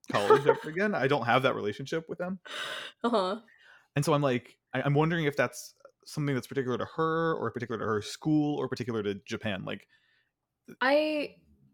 college ever again. I don't have that relationship with them, uh-huh. and so I'm like, I, I'm wondering if that's something that's particular to her, or particular to her school, or particular to Japan. Like, I